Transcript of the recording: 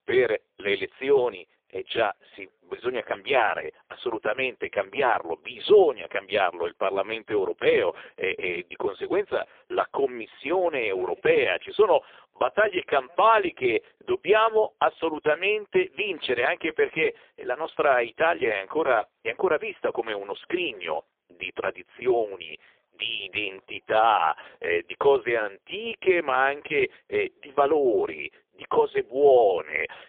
per le elezioni e già, si, bisogna cambiare assolutamente cambiarlo, bisogna cambiarlo il Parlamento europeo e, e di conseguenza la Commissione europea. Ci sono battaglie campali che dobbiamo assolutamente vincere, anche perché la nostra Italia è ancora, è ancora vista come uno scrigno di tradizioni di identità, eh, di cose antiche, ma anche eh, di valori, di cose buone.